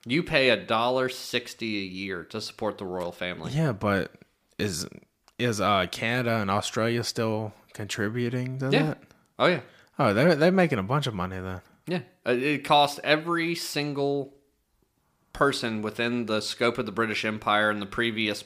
You pay a dollar sixty a year to support the royal family. Yeah, but is is uh, Canada and Australia still contributing to yeah. that? Oh yeah. Oh, they—they're they're making a bunch of money then. Yeah, it cost every single person within the scope of the British Empire and the previous